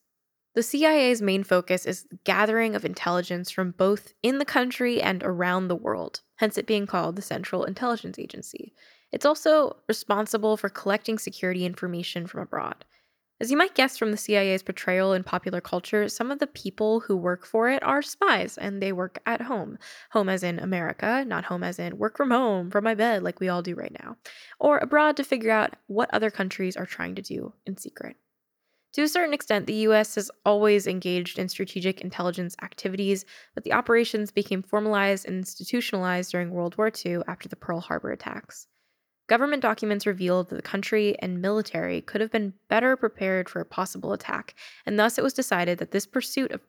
the CIA's main focus is the gathering of intelligence from both in the country and around the world, hence it being called the Central Intelligence Agency. It's also responsible for collecting security information from abroad. As you might guess from the CIA's portrayal in popular culture, some of the people who work for it are spies and they work at home home as in America, not home as in work from home, from my bed, like we all do right now, or abroad to figure out what other countries are trying to do in secret. To a certain extent, the US has always engaged in strategic intelligence activities, but the operations became formalized and institutionalized during World War II after the Pearl Harbor attacks. Government documents revealed that the country and military could have been better prepared for a possible attack, and thus it was decided that this pursuit of